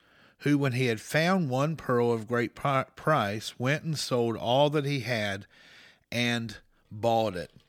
who, when he had found one pearl of great price, went and sold all that he had, and bought it.